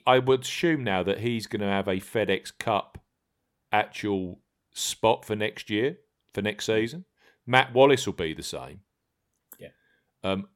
I would assume now that he's gonna have a FedEx Cup actual spot for next year, for next season. Matt Wallace will be the same. Yeah. Um